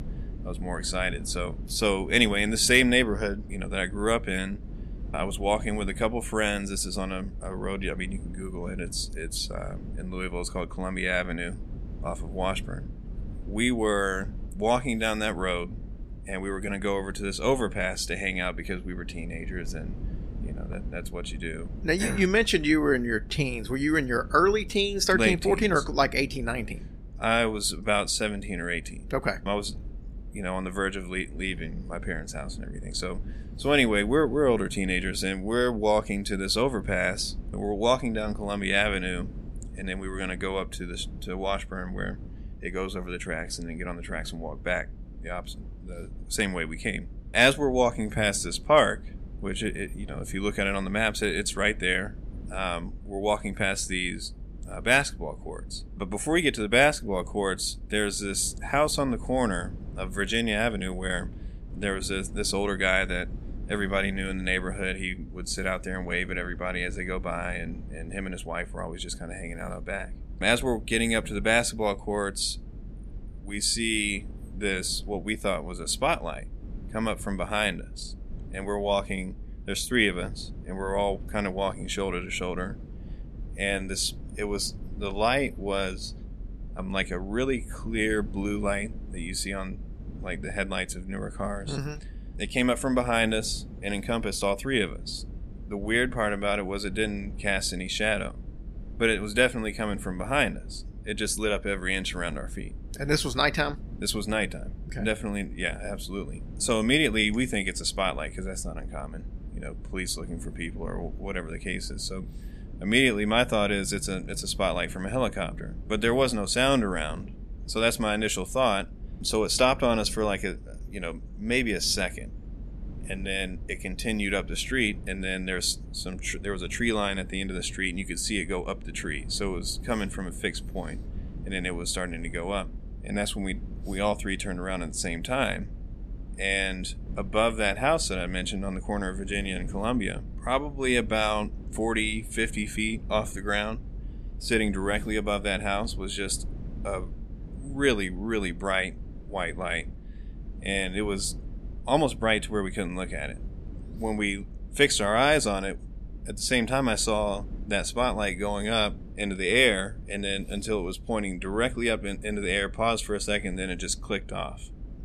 I was more excited so so anyway in the same neighborhood you know that I grew up in I was walking with a couple friends this is on a, a road I mean you can google it it's it's uh, in Louisville it's called Columbia Avenue off of Washburn we were walking down that road and we were gonna go over to this overpass to hang out because we were teenagers and you know that that's what you do now you, you mentioned you were in your teens were you in your early teens 13 14 teens. or like 18 19 I was about 17 or 18. okay I was you know, on the verge of le- leaving my parents' house and everything. So, so anyway, we're, we're older teenagers and we're walking to this overpass. And we're walking down Columbia Avenue and then we were going to go up to this to Washburn where it goes over the tracks and then get on the tracks and walk back the opposite, the same way we came. As we're walking past this park, which, it, it, you know, if you look at it on the maps, it, it's right there. Um, we're walking past these. Uh, basketball courts. But before we get to the basketball courts, there's this house on the corner of Virginia Avenue where there was this, this older guy that everybody knew in the neighborhood. He would sit out there and wave at everybody as they go by, and, and him and his wife were always just kind of hanging out out back. As we're getting up to the basketball courts, we see this, what we thought was a spotlight, come up from behind us. And we're walking, there's three of us, and we're all kind of walking shoulder to shoulder. And this it was the light was um, like a really clear blue light that you see on like the headlights of newer cars mm-hmm. it came up from behind us and encompassed all three of us the weird part about it was it didn't cast any shadow but it was definitely coming from behind us it just lit up every inch around our feet and this was nighttime this was nighttime okay. definitely yeah absolutely so immediately we think it's a spotlight because that's not uncommon you know police looking for people or whatever the case is so Immediately, my thought is it's a it's a spotlight from a helicopter. But there was no sound around, so that's my initial thought. So it stopped on us for like a you know maybe a second, and then it continued up the street. And then there's some tr- there was a tree line at the end of the street, and you could see it go up the tree. So it was coming from a fixed point, and then it was starting to go up. And that's when we we all three turned around at the same time. And above that house that I mentioned on the corner of Virginia and Columbia, probably about. 40, 50 feet off the ground, sitting directly above that house, was just a really, really bright white light. And it was almost bright to where we couldn't look at it. When we fixed our eyes on it, at the same time, I saw that spotlight going up into the air, and then until it was pointing directly up in, into the air, paused for a second, then it just clicked off.